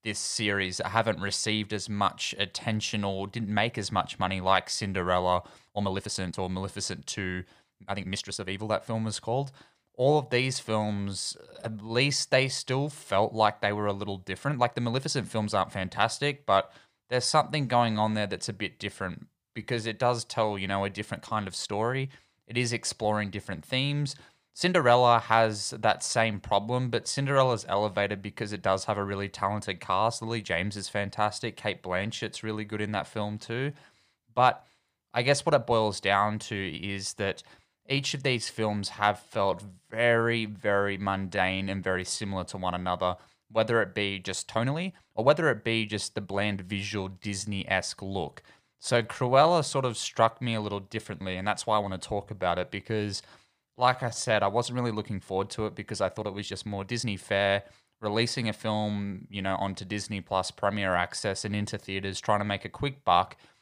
this series haven't received as much attention or didn't make as much money like Cinderella or Maleficent or Maleficent Two. I think Mistress of Evil that film is called. All of these films, at least, they still felt like they were a little different. Like the Maleficent films aren't fantastic, but there's something going on there that's a bit different because it does tell you know a different kind of story it is exploring different themes cinderella has that same problem but cinderella's elevated because it does have a really talented cast lily james is fantastic kate blanchett's really good in that film too but i guess what it boils down to is that each of these films have felt very very mundane and very similar to one another whether it be just tonally or whether it be just the bland visual disney-esque look so cruella sort of struck me a little differently and that's why i want to talk about it because like i said i wasn't really looking forward to it because i thought it was just more disney fair releasing a film you know onto disney plus premiere access and into theatres trying to make a quick buck